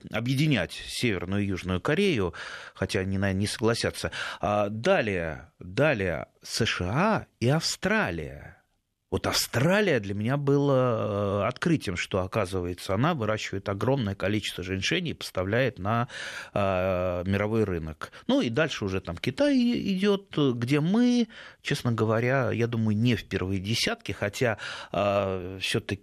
объединять Северную и Южную Корею, хотя они, наверное, не согласятся. Далее, далее США и Австралия. Вот Австралия для меня была открытием, что, оказывается, она выращивает огромное количество женщин и поставляет на э, мировой рынок. Ну и дальше уже там Китай идет, где мы, честно говоря, я думаю, не в первые десятки, хотя э,